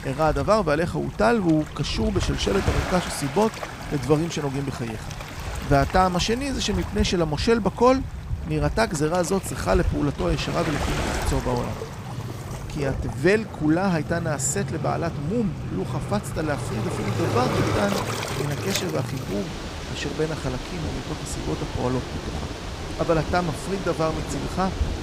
אירע הדבר ועליך הוטל והוא קשור בשלשלת ארוכה של סיבות לדברים שנוגעים בחייך. והטעם השני זה שמפני שלמושל בכל נראתה גזירה זו צריכה לפעולתו הישרה ולקיום חפצו בעולם. כי התבל כולה הייתה נעשית לבעלת מום, לו חפצת להפריד אפילו דבר קטן מן הקשר והחיבור אשר בין החלקים ומתוך הסיבות הפועלות בתוכה. אבל אתה מפריד דבר מצדך,